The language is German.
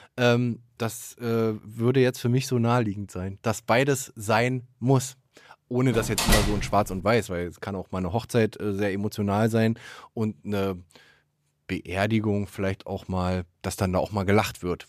das äh, würde jetzt für mich so naheliegend sein, dass beides sein muss. Ohne das jetzt immer so in Schwarz und Weiß, weil es kann auch mal eine Hochzeit sehr emotional sein und eine Beerdigung, vielleicht auch mal, dass dann da auch mal gelacht wird,